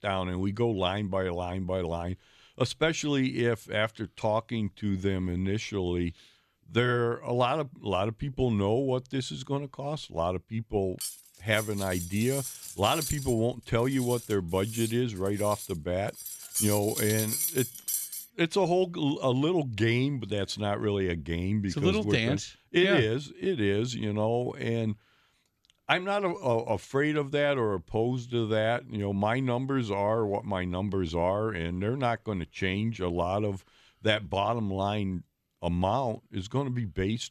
down and we go line by line by line, especially if after talking to them initially, there a lot of a lot of people know what this is going to cost. A lot of people have an idea a lot of people won't tell you what their budget is right off the bat you know and it it's a whole a little game but that's not really a game because it's a little dance the, it yeah. is it is you know and i'm not a, a, afraid of that or opposed to that you know my numbers are what my numbers are and they're not going to change a lot of that bottom line amount is going to be